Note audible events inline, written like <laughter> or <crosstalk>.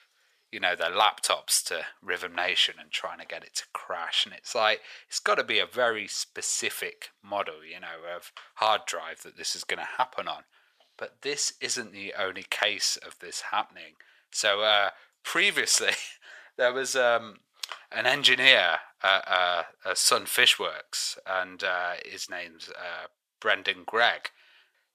you know their laptops to rhythm nation and trying to get it to crash and it's like it's got to be a very specific model you know of hard drive that this is going to happen on but this isn't the only case of this happening so uh, previously <laughs> there was um, an engineer uh, uh, uh Fishworks and uh, his name's uh, Brendan Greg.